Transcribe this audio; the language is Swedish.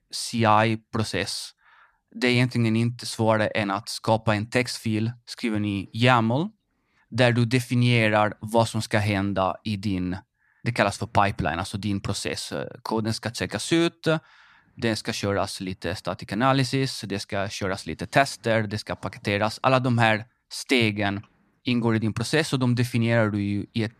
CI-process det är egentligen inte svårare än att skapa en textfil skriven i YAML där du definierar vad som ska hända i din... Det kallas för pipeline, alltså din process. Koden ska checkas ut, den ska köras lite static analysis, det ska köras lite tester, det ska paketeras. Alla de här stegen ingår i din process och de definierar du i ett